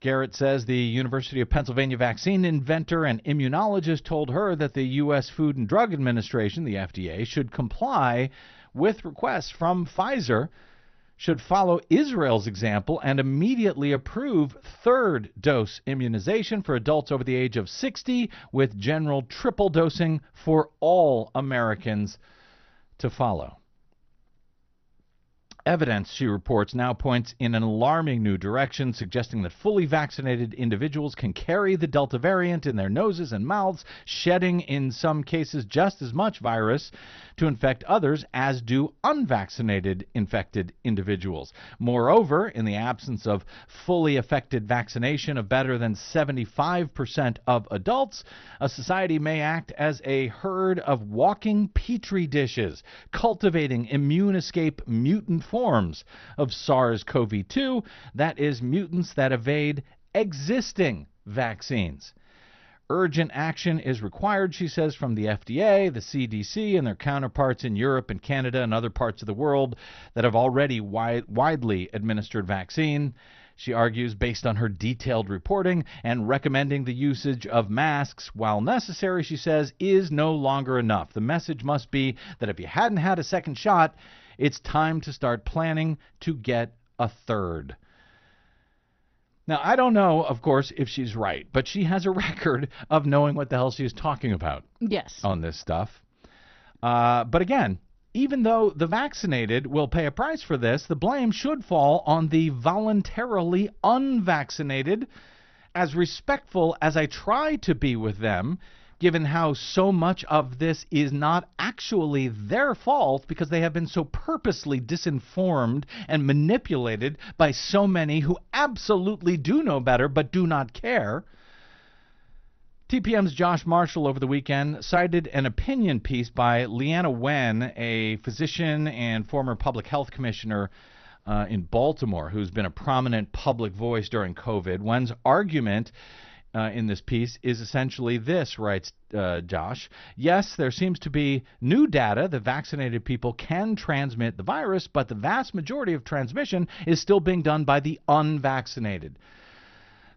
Garrett says the University of Pennsylvania vaccine inventor and immunologist told her that the US Food and Drug Administration, the FDA, should comply with requests from Pfizer should follow Israel's example and immediately approve third dose immunization for adults over the age of 60 with general triple dosing for all Americans to follow. Evidence, she reports, now points in an alarming new direction, suggesting that fully vaccinated individuals can carry the Delta variant in their noses and mouths, shedding in some cases just as much virus. To infect others, as do unvaccinated infected individuals. Moreover, in the absence of fully affected vaccination of better than 75% of adults, a society may act as a herd of walking petri dishes, cultivating immune escape mutant forms of SARS CoV 2, that is, mutants that evade existing vaccines. Urgent action is required, she says, from the FDA, the CDC, and their counterparts in Europe and Canada and other parts of the world that have already wi- widely administered vaccine. She argues, based on her detailed reporting and recommending the usage of masks, while necessary, she says, is no longer enough. The message must be that if you hadn't had a second shot, it's time to start planning to get a third. Now I don't know of course if she's right but she has a record of knowing what the hell she's talking about. Yes. on this stuff. Uh, but again even though the vaccinated will pay a price for this the blame should fall on the voluntarily unvaccinated as respectful as I try to be with them Given how so much of this is not actually their fault because they have been so purposely disinformed and manipulated by so many who absolutely do know better but do not care. TPM's Josh Marshall over the weekend cited an opinion piece by Leanna Wen, a physician and former public health commissioner uh, in Baltimore who's been a prominent public voice during COVID. Wen's argument. Uh, in this piece is essentially this, writes uh, Josh. Yes, there seems to be new data that vaccinated people can transmit the virus, but the vast majority of transmission is still being done by the unvaccinated.